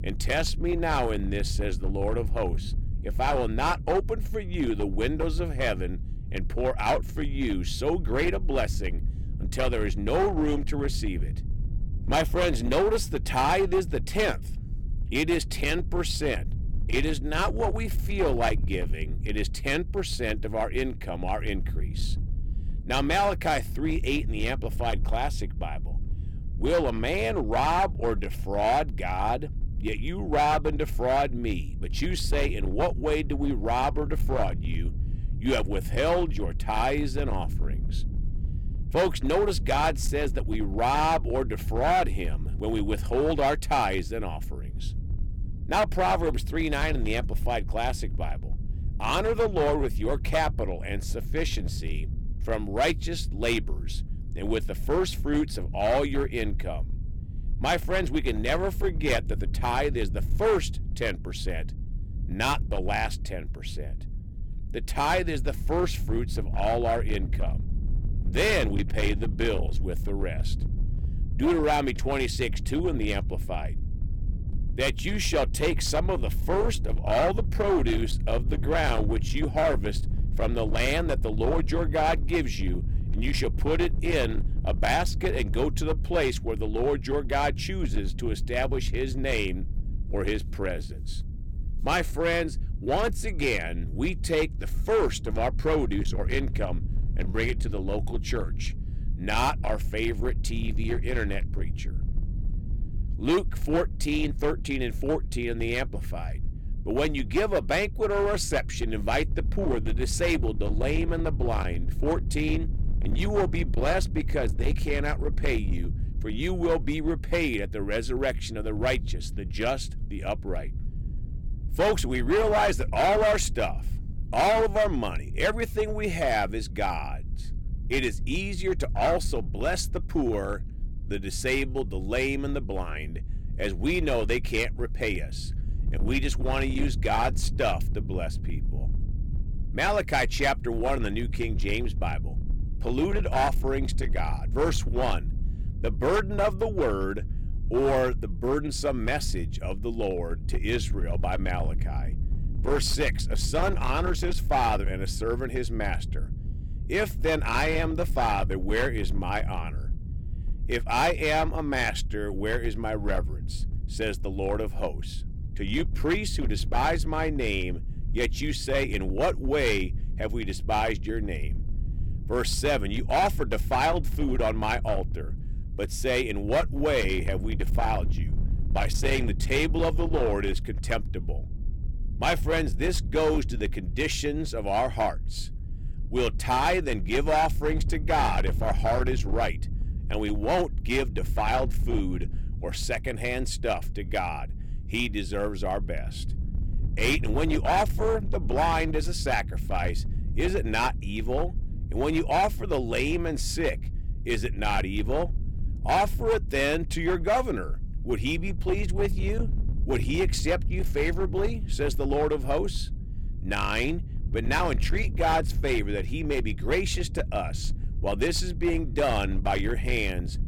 and test me now in this, says the Lord of hosts. If I will not open for you the windows of heaven and pour out for you so great a blessing until there is no room to receive it. My friends, notice the tithe is the tenth. It is ten percent. It is not what we feel like giving. It is ten percent of our income, our increase. Now Malachi 3:8 in the Amplified Classic Bible. Will a man rob or defraud God? yet you rob and defraud me but you say in what way do we rob or defraud you you have withheld your tithes and offerings folks notice god says that we rob or defraud him when we withhold our tithes and offerings. now proverbs three nine in the amplified classic bible honor the lord with your capital and sufficiency from righteous labors and with the first fruits of all your income. My friends, we can never forget that the tithe is the first 10%, not the last 10%. The tithe is the first fruits of all our income. Then we pay the bills with the rest. Deuteronomy 26, 2 in the Amplified, that you shall take some of the first of all the produce of the ground which you harvest from the land that the Lord your God gives you. And you shall put it in a basket and go to the place where the Lord your God chooses to establish his name or his presence. My friends, once again, we take the first of our produce or income and bring it to the local church, not our favorite TV or internet preacher. Luke fourteen thirteen and 14 in the Amplified. But when you give a banquet or reception, invite the poor, the disabled, the lame, and the blind. 14. And you will be blessed because they cannot repay you, for you will be repaid at the resurrection of the righteous, the just, the upright. Folks, we realize that all our stuff, all of our money, everything we have is God's. It is easier to also bless the poor, the disabled, the lame, and the blind, as we know they can't repay us, and we just want to use God's stuff to bless people. Malachi chapter 1 in the New King James Bible. Polluted offerings to God. Verse 1 The burden of the word or the burdensome message of the Lord to Israel by Malachi. Verse 6 A son honors his father and a servant his master. If then I am the father, where is my honor? If I am a master, where is my reverence? Says the Lord of hosts. To you priests who despise my name, yet you say, In what way have we despised your name? Verse 7 You offer defiled food on my altar, but say, In what way have we defiled you? By saying, The table of the Lord is contemptible. My friends, this goes to the conditions of our hearts. We'll tithe and give offerings to God if our heart is right, and we won't give defiled food or secondhand stuff to God. He deserves our best. 8. And when you offer the blind as a sacrifice, is it not evil? And when you offer the lame and sick, is it not evil? Offer it then to your governor. Would he be pleased with you? Would he accept you favorably? Says the Lord of hosts. 9. But now entreat God's favor that he may be gracious to us. While this is being done by your hands,